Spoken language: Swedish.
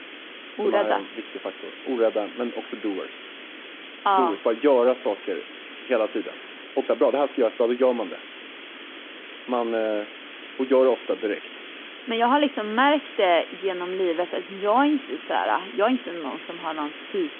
Orädda. en viktig faktor. Orädda, men också doers. Ah. Doers, bara göra saker hela tiden. Och så här, bra, det här ska göras bra, då gör man det. Man, eh, och gör det ofta direkt. Men jag har liksom märkt det genom livet att jag inte så här, jag är inte någon som har någon